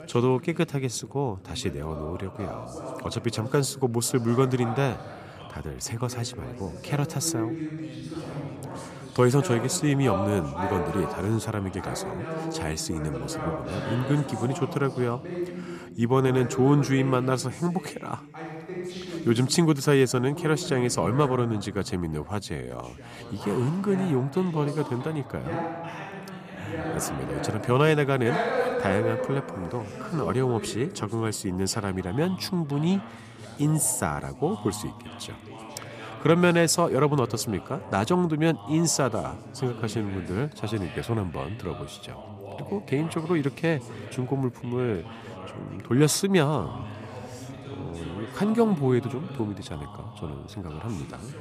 저도 깨끗하게 쓰고 다시 내어 놓으려고요. 어차피 잠깐 쓰고 못쓸 물건들인데 다들 새거 사지 말고 캐럿 탔어요. 더 이상 저에게 쓰임이 없는 물건들이 다른 사람에게 가서 잘 쓰이는 모습을 보면 은근 기분이 좋더라고요. 이번에는 좋은 주인 만나서 행복해라. 요즘 친구들 사이에서는 캐럿 시장에서 얼마 벌었는지가 재밌는 화제예요. 이게 은근히 용돈 벌이가 된다니까요? 맞습니다. 이처럼 변화에 나가는 다양한 플랫폼도 큰 어려움 없이 적응할 수 있는 사람이라면 충분히 인싸라고 볼수 있겠죠. 그런 면에서 여러분 어떻습니까? 나 정도면 인싸다 생각하시는 분들 자신있게 손 한번 들어보시죠. 그리고 개인적으로 이렇게 중고물품을 좀 돌렸으면 어, 이 환경 보호에도 좀 도움이 되지 않을까 저는 생각을 합니다.